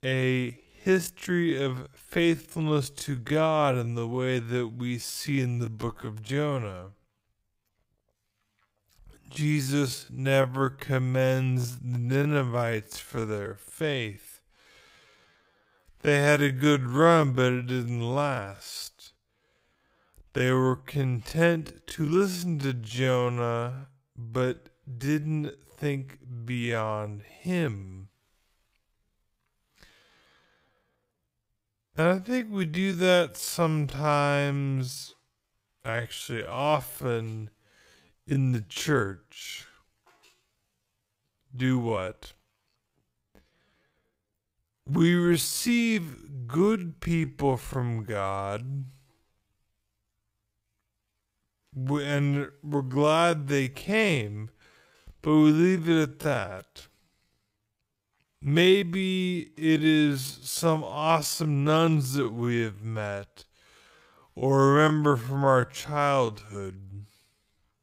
a history of faithfulness to God in the way that we see in the book of Jonah. Jesus never commends the Ninevites for their faith. They had a good run, but it didn't last. They were content to listen to Jonah, but didn't think beyond him. And I think we do that sometimes, actually often, in the church. Do what? We receive good people from God and we're glad they came, but we leave it at that. Maybe it is some awesome nuns that we have met or remember from our childhood.